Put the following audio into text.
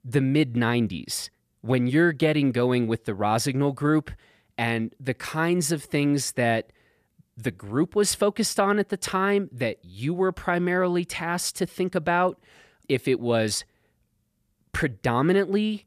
the mid 90s when you're getting going with the Rosignal group and the kinds of things that the group was focused on at the time that you were primarily tasked to think about. If it was predominantly